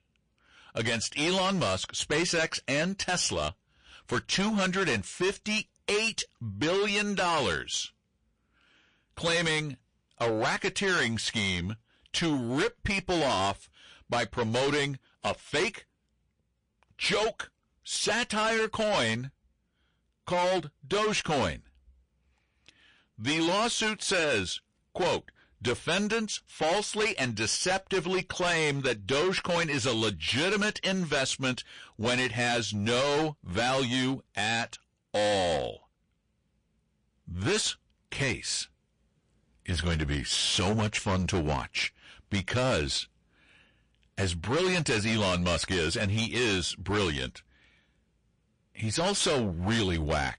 against Elon Musk, SpaceX, and Tesla for $258 billion claiming a racketeering scheme to rip people off by promoting a fake joke satire coin called dogecoin. the lawsuit says, quote, defendants falsely and deceptively claim that dogecoin is a legitimate investment when it has no value at all. this case. Is going to be so much fun to watch because, as brilliant as Elon Musk is, and he is brilliant, he's also really